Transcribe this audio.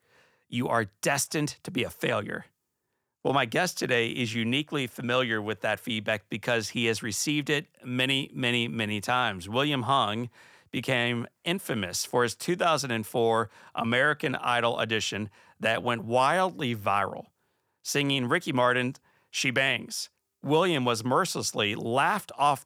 you are destined to be a failure? Well, my guest today is uniquely familiar with that feedback because he has received it many, many, many times. William Hung became infamous for his 2004 American Idol edition that went wildly viral. Singing Ricky Martin, She Bangs. William was mercilessly laughed off